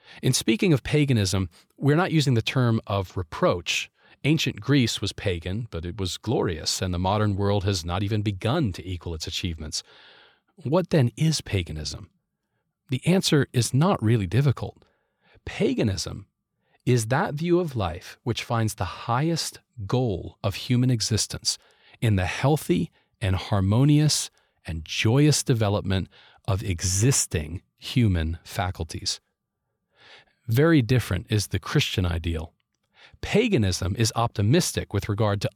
In speaking of paganism, we're not using the term of reproach. Ancient Greece was pagan, but it was glorious, and the modern world has not even begun to equal its achievements. What then is paganism? The answer is not really difficult. Paganism is that view of life which finds the highest goal of human existence in the healthy and harmonious and joyous development of existing human faculties very different is the christian ideal paganism is optimistic with regard to